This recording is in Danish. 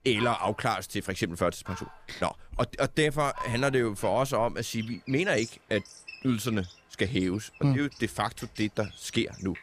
eller afklares til for eksempel førtidspension. Nå. Og, og derfor handler det jo for os om at sige, vi mener ikke, at ydelserne skal hæves. Og mm. det er jo de facto det, der sker nu.